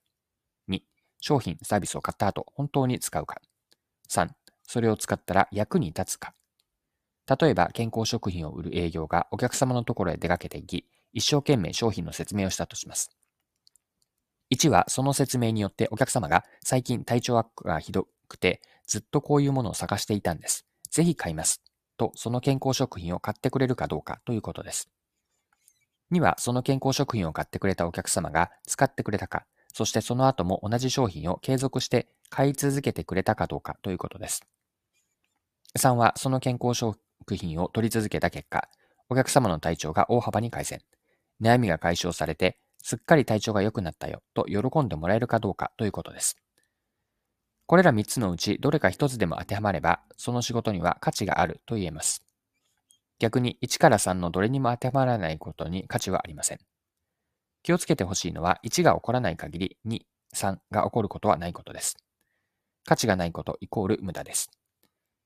2、商品、サービスを買った後本当に使うか3、それを使ったら役に立つか例えば健康食品を売る営業がお客様のところへ出かけていき一生懸命商品の説明をしたとします。1はその説明によってお客様が最近体調悪がひどくてずっとこういうものを探していたんです。ぜひ買います。とその健康食品を買ってくれるかどうかということです。2はその健康食品を買ってくれたお客様が使ってくれたか、そしてその後も同じ商品を継続して買い続けてくれたかどうかということです。3はその健康食品を取り続けた結果、お客様の体調が大幅に改善。悩みが解消されて、すっかり体調が良くなったよと喜んでもらえるかどうかということです。これら3つのうちどれか1つでも当てはまればその仕事には価値があると言えます。逆に1から3のどれにも当てはまらないことに価値はありません。気をつけてほしいのは1が起こらない限り2、3が起こることはないことです。価値がないことイコール無駄です